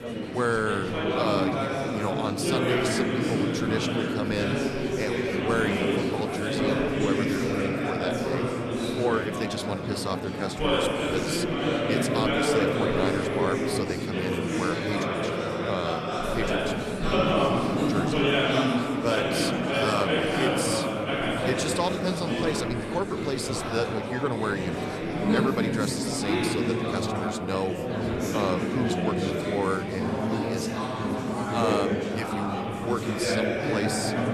Where uh, you you know on Sundays, some people traditionally come in at wearing a football jersey, whoever they're rooting for that day, or if they just want to piss off their customers because. It's obviously a 49ers barb, so they come in and wear a Patriots, uh, Patriots jersey. But um, it's it just all depends on the place. I mean, the corporate places that you're going to wear a uniform. Everybody dresses the same so that the customers know uh, who's working the floor and who isn't. Um, if you work in some place uh,